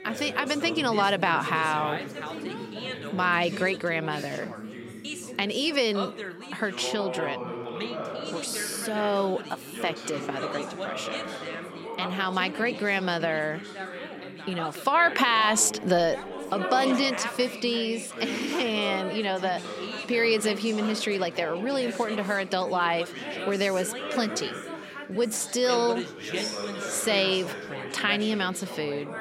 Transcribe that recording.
I think I've been thinking a lot about how my great grandmother and even her children were so affected by the Great Depression and how my great grandmother, you know, far past the abundant fifties and, you know, the periods of human history like that were really important to her adult life, where there was plenty, would still save tiny amounts of food.